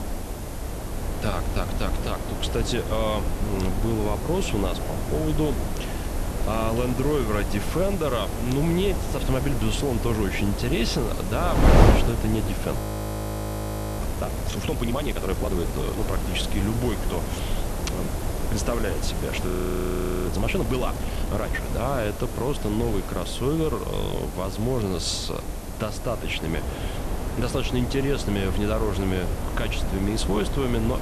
так, так, так, так, тут, кстати, был вопрос у нас по поводу Land Rover Defender, ну, мне этот автомобиль, безусловно, тоже очень интересен, да, понятно, что это не Defender, да в том понимании которое вкладывает ну практически любой кто представляет себя что это за машина была раньше да это просто новый кроссовер возможно с достаточными достаточно интересными внедорожными качествами и свойствами но